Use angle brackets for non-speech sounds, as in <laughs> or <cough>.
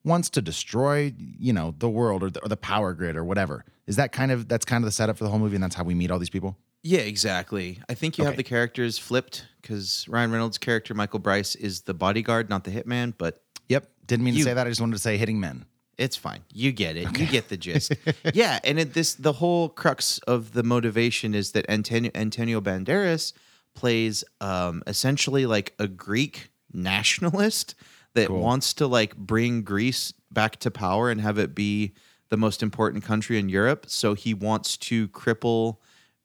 wants to destroy, you know, the world or the, or the power grid or whatever. Is that kind of that's kind of the setup for the whole movie? And that's how we meet all these people. Yeah, exactly. I think you okay. have the characters flipped because Ryan Reynolds' character, Michael Bryce, is the bodyguard, not the hitman. But yep. Didn't mean you- to say that. I just wanted to say hitting men. It's fine. You get it. Okay. You get the gist. <laughs> yeah, and this—the whole crux of the motivation is that Antonio Banderas plays um, essentially like a Greek nationalist that cool. wants to like bring Greece back to power and have it be the most important country in Europe. So he wants to cripple